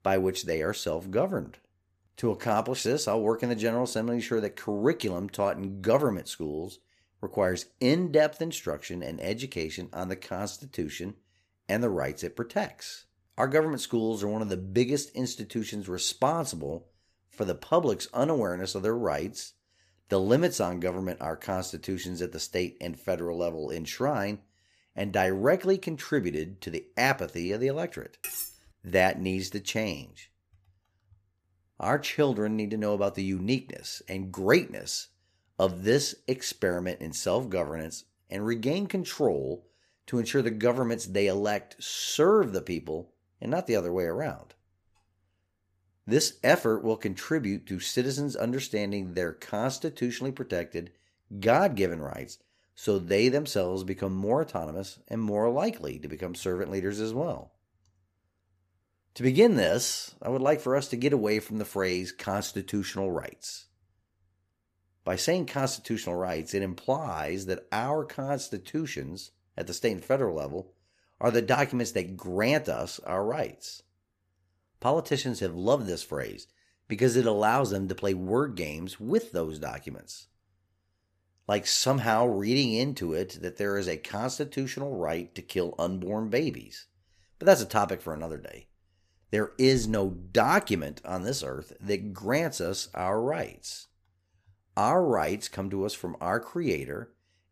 by which they are self governed. To accomplish this, I'll work in the General Assembly to ensure that curriculum taught in government schools requires in depth instruction and education on the Constitution and the rights it protects. Our government schools are one of the biggest institutions responsible for the public's unawareness of their rights. The limits on government are constitutions at the state and federal level enshrined and directly contributed to the apathy of the electorate. That needs to change. Our children need to know about the uniqueness and greatness of this experiment in self governance and regain control to ensure the governments they elect serve the people and not the other way around. This effort will contribute to citizens understanding their constitutionally protected, God given rights so they themselves become more autonomous and more likely to become servant leaders as well. To begin this, I would like for us to get away from the phrase constitutional rights. By saying constitutional rights, it implies that our constitutions at the state and federal level are the documents that grant us our rights. Politicians have loved this phrase because it allows them to play word games with those documents. Like somehow reading into it that there is a constitutional right to kill unborn babies. But that's a topic for another day. There is no document on this earth that grants us our rights. Our rights come to us from our Creator,